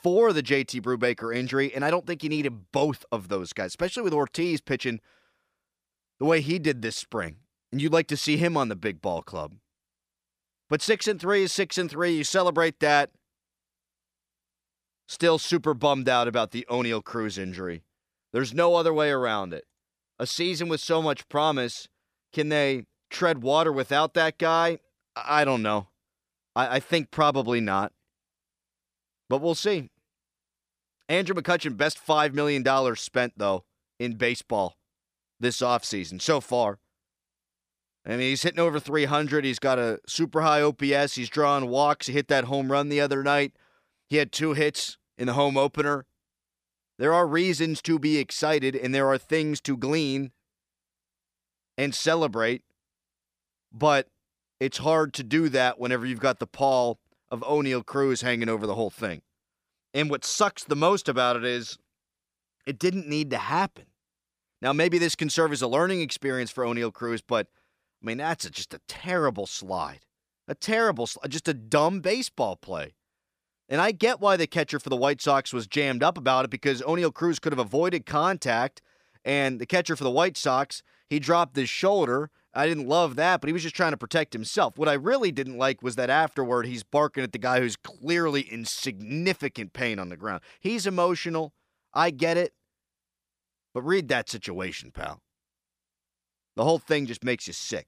the jt brubaker injury and i don't think he needed both of those guys especially with ortiz pitching the way he did this spring. And you'd like to see him on the big ball club. But six and three is six and three. You celebrate that. Still super bummed out about the O'Neal Cruz injury. There's no other way around it. A season with so much promise. Can they tread water without that guy? I don't know. I, I think probably not. But we'll see. Andrew McCutcheon, best $5 million spent, though, in baseball this offseason so far i mean he's hitting over 300 he's got a super high ops he's drawn walks he hit that home run the other night he had two hits in the home opener. there are reasons to be excited and there are things to glean and celebrate but it's hard to do that whenever you've got the paul of O'Neill cruz hanging over the whole thing and what sucks the most about it is it didn't need to happen. Now maybe this can serve as a learning experience for O'Neill Cruz, but I mean that's a, just a terrible slide, a terrible, just a dumb baseball play. And I get why the catcher for the White Sox was jammed up about it because O'Neill Cruz could have avoided contact. And the catcher for the White Sox, he dropped his shoulder. I didn't love that, but he was just trying to protect himself. What I really didn't like was that afterward he's barking at the guy who's clearly in significant pain on the ground. He's emotional. I get it. But read that situation, pal. The whole thing just makes you sick.